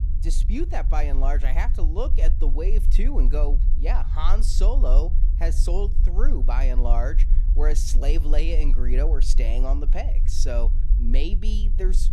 dispute that by and large, I have to look at the Wave 2 and go, yeah, Han Solo has sold through by and large, whereas Slave Leia and Greedo are staying on the pegs. So maybe there's